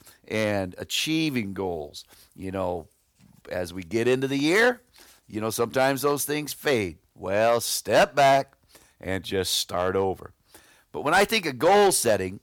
and achieving goals, you know, as we get into the year, you know, sometimes those things fade. Well, step back and just start over. But when I think of goal setting,